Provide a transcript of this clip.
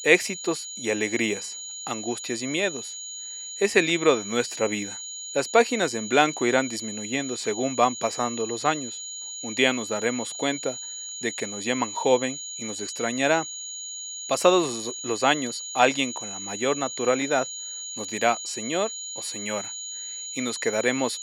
éxitos y alegrías, angustias y miedos. Es el libro de nuestra vida. Las páginas en blanco irán disminuyendo según van pasando los años. Un día nos daremos cuenta de que nos llaman joven y nos extrañará. Pasados los años, alguien con la mayor naturalidad nos dirá señor o señora, y nos quedaremos